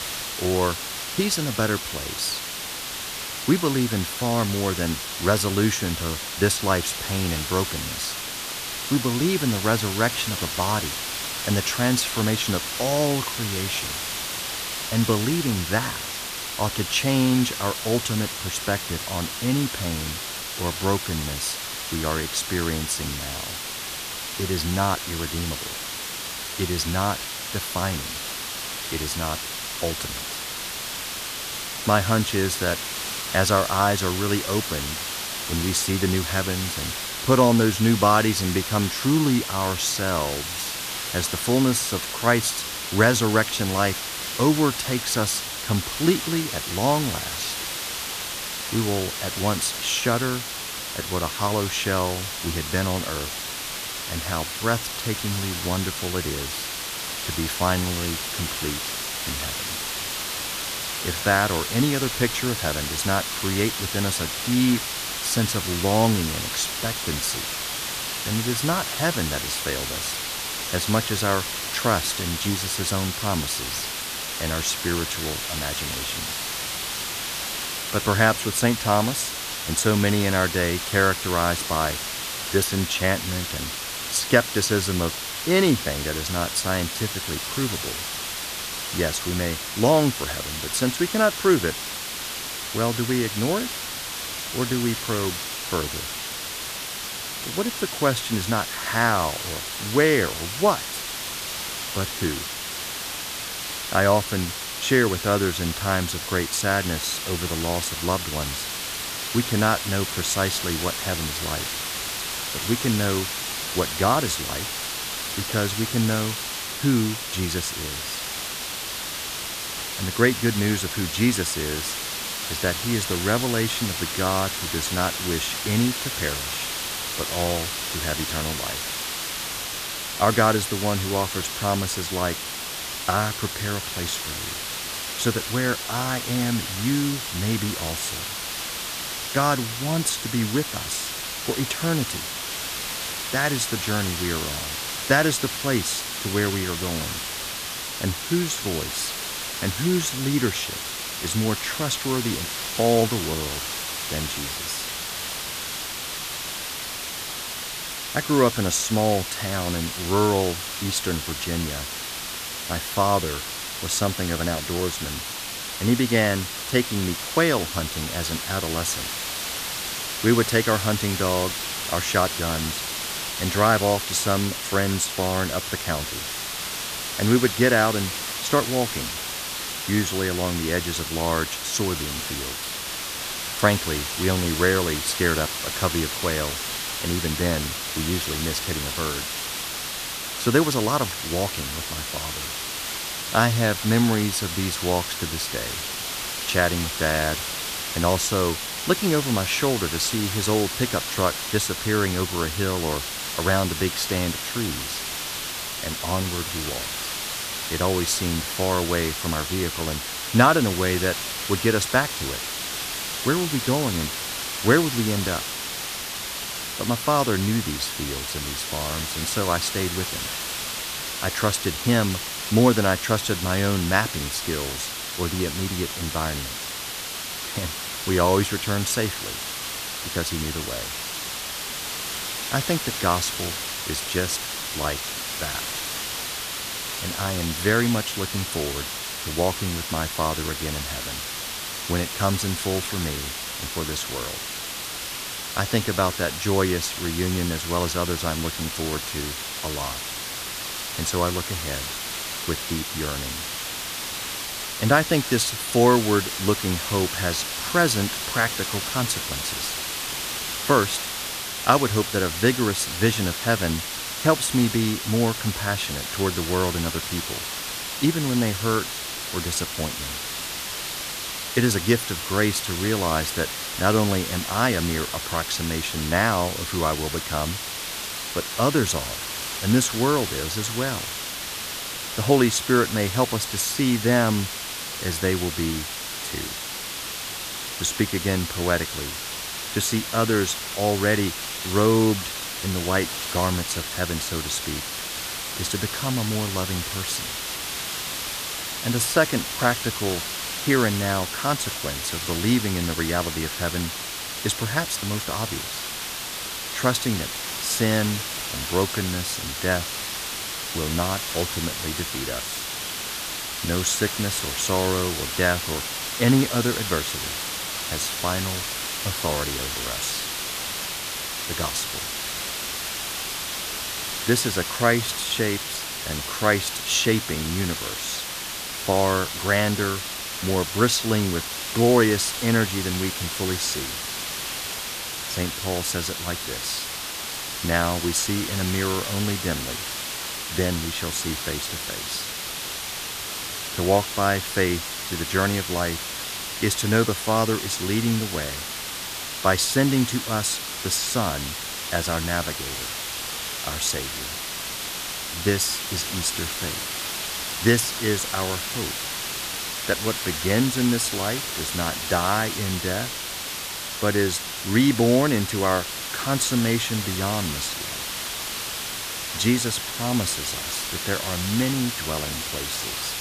or He's in a better place. We believe in far more than resolution to this life's pain and brokenness. We believe in the resurrection of a body and the transformation of all creation. And believing that ought to change our ultimate perspective on any pain or brokenness we are experiencing now. It is not irredeemable. It is not defining. It is not ultimate. My hunch is that as our eyes are really opened when we see the new heavens and put on those new bodies and become truly ourselves as the fullness of Christ's resurrection life overtakes us completely at long last we will at once shudder at what a hollow shell we had been on earth and how breathtakingly wonderful it is to be finally complete in heaven if that or any other picture of heaven does not create within us a deep Sense of longing and expectancy, then it is not heaven that has failed us as much as our trust in Jesus' own promises and our spiritual imaginations. But perhaps with St. Thomas and so many in our day characterized by disenchantment and skepticism of anything that is not scientifically provable, yes, we may long for heaven, but since we cannot prove it, well, do we ignore it? Or do we probe further? But what if the question is not how or where or what, but who? I often share with others in times of great sadness over the loss of loved ones. We cannot know precisely what heaven is like, but we can know what God is like because we can know who Jesus is. And the great good news of who Jesus is. Is that He is the revelation of the God who does not wish any to perish, but all to have eternal life. Our God is the one who offers promises like, I prepare a place for you, so that where I am, you may be also. God wants to be with us for eternity. That is the journey we are on. That is the place to where we are going. And whose voice and whose leadership? Is more trustworthy in all the world than Jesus. I grew up in a small town in rural eastern Virginia. My father was something of an outdoorsman, and he began taking me quail hunting as an adolescent. We would take our hunting dog, our shotguns, and drive off to some friend's farm up the county, and we would get out and start walking. Usually along the edges of large soybean fields. Frankly, we only rarely scared up a covey of quail, and even then, we usually missed hitting a bird. So there was a lot of walking with my father. I have memories of these walks to this day, chatting with Dad, and also looking over my shoulder to see his old pickup truck disappearing over a hill or around a big stand of trees. And onward we walked. It always seemed far away from our vehicle and not in a way that would get us back to it. Where were we going and where would we end up? But my father knew these fields and these farms, and so I stayed with him. I trusted him more than I trusted my own mapping skills or the immediate environment. And we always returned safely because he knew the way. I think the gospel is just like that. And I am very much looking forward to walking with my Father again in heaven, when it comes in full for me and for this world. I think about that joyous reunion as well as others I am looking forward to a lot, and so I look ahead with deep yearning. And I think this forward-looking hope has present practical consequences. First, I would hope that a vigorous vision of heaven helps me be more compassionate toward the world and other people even when they hurt or disappoint me it is a gift of grace to realize that not only am i a mere approximation now of who i will become but others are and this world is as well the holy spirit may help us to see them as they will be too to speak again poetically to see others already robed in the white Garments of heaven, so to speak, is to become a more loving person. And a second practical, here and now consequence of believing in the reality of heaven is perhaps the most obvious trusting that sin and brokenness and death will not ultimately defeat us, no sickness or sorrow or death or any other adversity has final authority over us. The Gospel. This is a Christ-shaped and Christ-shaping universe, far grander, more bristling with glorious energy than we can fully see. St. Paul says it like this: Now we see in a mirror only dimly, then we shall see face to face. To walk by faith through the journey of life is to know the Father is leading the way by sending to us the Son as our navigator. Our Savior. This is Easter faith. This is our hope that what begins in this life does not die in death, but is reborn into our consummation beyond this life. Jesus promises us that there are many dwelling places,